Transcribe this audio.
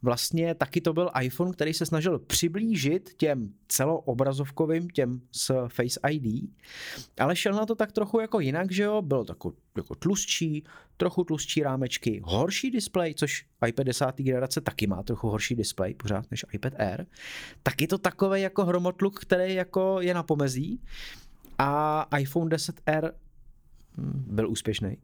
vlastně taky to byl iPhone, který se snažil přiblížit těm celoobrazovkovým, těm s Face ID, ale šel na to tak trochu jako jinak, že jo, byl takový jako tlustší, trochu tlustší rámečky, horší displej, což iPad 10. generace taky má trochu horší displej pořád než iPad Air, taky to takové jako hromotluk, který jako je na pomezí a iPhone 10R byl úspěšný.